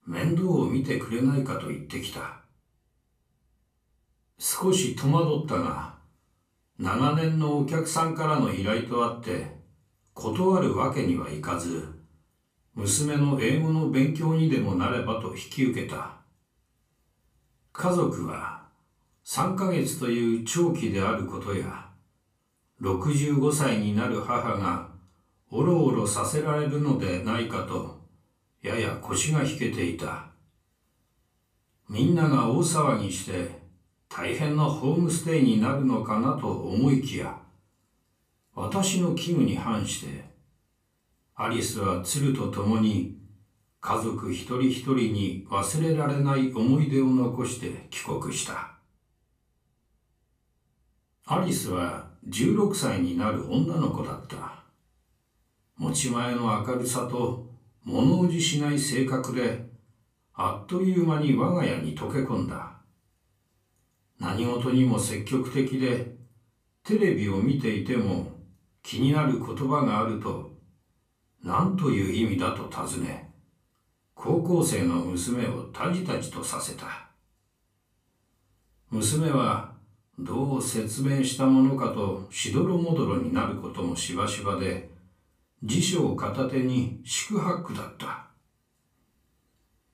面倒を見てくれないかと言ってきた少し戸惑ったが長年のお客さんからの依頼とあって、断るわけにはいかず、娘の英語の勉強にでもなればと引き受けた。家族は、三ヶ月という長期であることや、六十五歳になる母が、おろおろさせられるのでないかと、やや腰が引けていた。みんなが大騒ぎして、大変なホームステイになるのかなと思いきや私の危惧に反してアリスは鶴と共に家族一人一人に忘れられない思い出を残して帰国したアリスは16歳になる女の子だった持ち前の明るさと物おじしない性格であっという間に我が家に溶け込んだ何事にも積極的でテレビを見ていても気になる言葉があると何という意味だと尋ね高校生の娘をたじたじとさせた娘はどう説明したものかとしどろもどろになることもしばしばで辞書を片手に宿泊だった